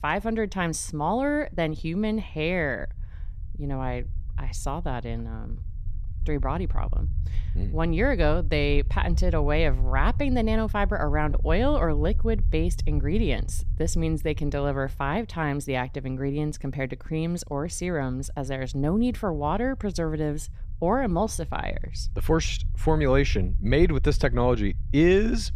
times smaller than human hair. You know, I I saw that in um Body problem. Mm. One year ago, they patented a way of wrapping the nanofiber around oil or liquid based ingredients. This means they can deliver five times the active ingredients compared to creams or serums, as there is no need for water, preservatives, or emulsifiers. The first formulation made with this technology is